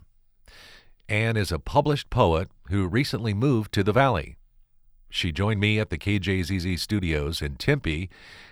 Ann is a published poet who recently moved to the Valley. She joined me at the KJZZ Studios in Tempe,